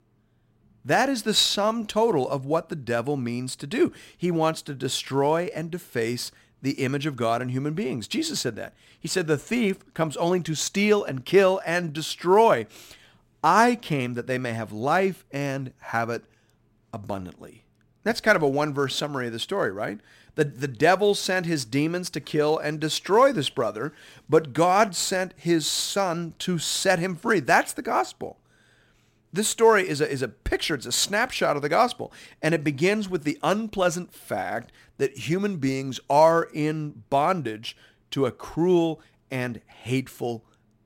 That is the sum total of what the devil means to do. He wants to destroy and deface the image of God and human beings. Jesus said that. He said, the thief comes only to steal and kill and destroy. I came that they may have life and have it abundantly. That's kind of a one-verse summary of the story, right? The, the devil sent his demons to kill and destroy this brother, but God sent his son to set him free. That's the gospel. This story is a is a picture it's a snapshot of the gospel and it begins with the unpleasant fact that human beings are in bondage to a cruel and hateful